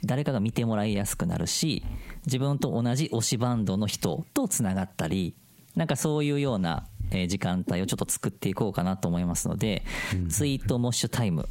誰かが見てもらいやすくなるし自分と同じ推しバンドの人とつながったりなんかそういうような時間帯をちょっと作っていこうかなと思いますので、うん、ツイートモッシュタイム